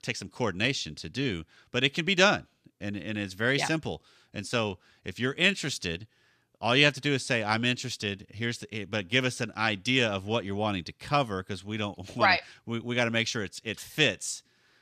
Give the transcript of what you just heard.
takes some coordination to do. But it can be done. And, and it's very yeah. simple. And so if you're interested, all you have to do is say, I'm interested. Here's the, but give us an idea of what you're wanting to cover because we don't wanna, right. we, we gotta make sure it's it fits.